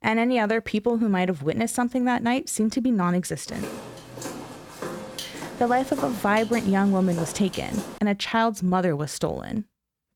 and any other people who might have witnessed something that night seem to be non existent. The life of a vibrant young woman was taken, and a child's mother was stolen.